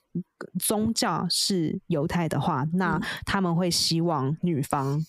宗教是犹太的话，那他们会希望女方